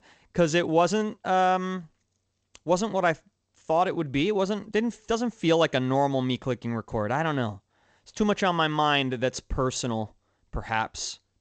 because it wasn't, um, wasn't what I f- thought it would be. It wasn't, didn't, doesn't feel like a normal me clicking record. I don't know. It's too much on my mind. That's personal, perhaps.